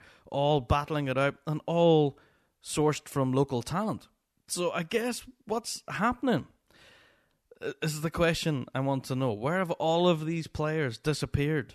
all battling it out and all. Sourced from local talent. So, I guess what's happening is the question I want to know. Where have all of these players disappeared?